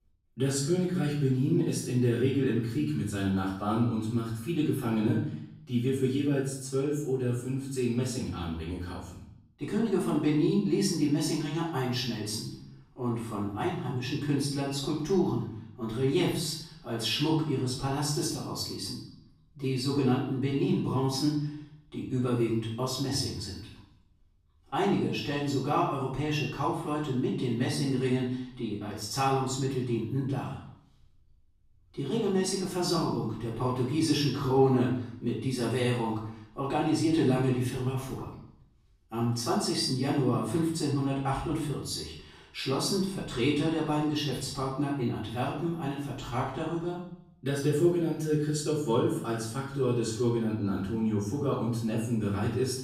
Das Königreich Benin ist in der Regel im Krieg mit seinen Nachbarn und macht viele Gefangene, die wir für jeweils zwölf oder fünfzehn Messingarmringe kaufen. Die Könige von Benin ließen die Messingringe einschmelzen und von einheimischen Künstlern Skulpturen und Reliefs als Schmuck ihres Palastes daraus gießen. Die sogenannten Benin-Bronzen, die überwiegend aus Messing sind. Einige stellen sogar europäische Kaufleute mit den Messingringen, die als Zahlungsmittel dienten, dar. Die regelmäßige Versorgung der portugiesischen Krone mit dieser Währung organisierte lange die Firma Fugger. Am 20. Januar 1548 schlossen Vertreter der beiden Geschäftspartner in Antwerpen einen Vertrag darüber, dass der vorgenannte Christoph Wolf als Faktor des vorgenannten Antonio Fugger und Neffen bereit ist,